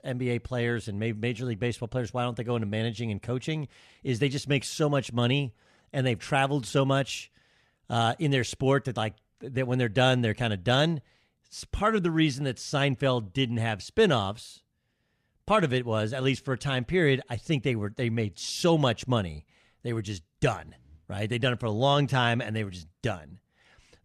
NBA players and major league baseball players, why don't they go into managing and coaching? is they just make so much money and they've traveled so much uh, in their sport that like that when they're done, they're kind of done. It's part of the reason that Seinfeld didn't have spin-offs. Part of it was, at least for a time period, I think they were they made so much money, they were just done. Right? They'd done it for a long time and they were just done.